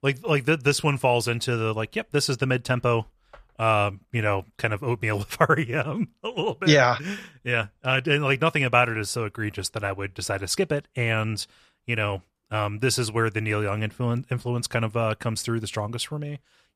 Like like the, this one falls into the like, yep, this is the mid-tempo, um, you know, kind of oatmeal Lavarium a little bit. Yeah. Yeah. Uh, and like nothing about it is so egregious that I would decide to skip it. And, you know, um, this is where the Neil Young influence influence kind of uh comes through the strongest for me.